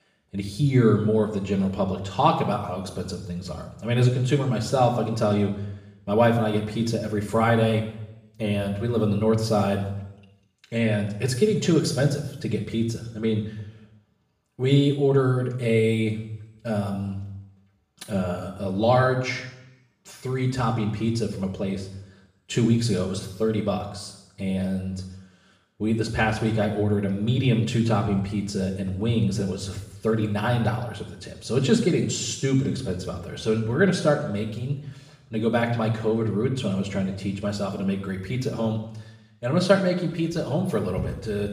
and hear more of the general public talk about how expensive things are i mean as a consumer myself i can tell you my wife and i get pizza every friday and we live on the north side and it's getting too expensive to get pizza. I mean, we ordered a um, uh, a large, three-topping pizza from a place two weeks ago. It was thirty bucks. And we this past week I ordered a medium, two-topping pizza and wings. And it was thirty-nine dollars with the tip. So it's just getting stupid expensive out there. So we're gonna start making. I'm gonna go back to my COVID roots when I was trying to teach myself how to make great pizza at home. And I'm gonna start making pizza at home for a little bit to